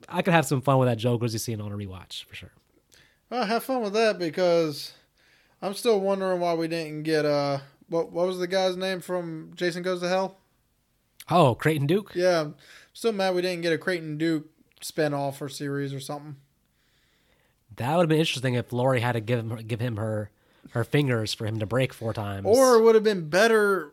I could have some fun with that Joe Grizzly scene on a rewatch for sure. I'll well, have fun with that because I'm still wondering why we didn't get a. Uh... What, what was the guy's name from Jason Goes to Hell? Oh, Creighton Duke. Yeah. I'm still mad we didn't get a Creighton Duke spinoff or series or something. That would have been interesting if Lori had to give him, give him her her fingers for him to break four times. Or it would have been better